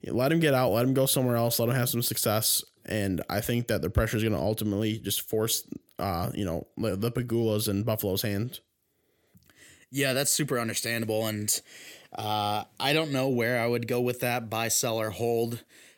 You know, let him get out, let him go somewhere else, let him have some success. And I think that the pressure is going to ultimately just force, uh, you know, the Pagulas and Buffalo's hands. Yeah, that's super understandable. And uh I don't know where I would go with that buy, sell, or hold.